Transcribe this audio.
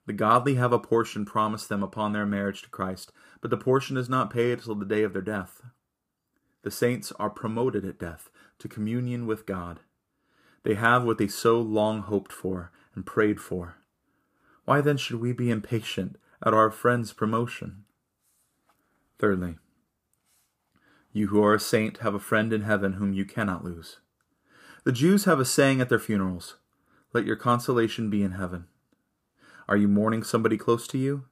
The godly have a portion promised them upon their marriage to Christ, but the portion is not paid till the day of their death. The saints are promoted at death to communion with God. They have what they so long hoped for and prayed for. Why then should we be impatient at our friend's promotion? Thirdly. You who are a saint have a friend in heaven whom you cannot lose. The Jews have a saying at their funerals, let your consolation be in heaven. Are you mourning somebody close to you?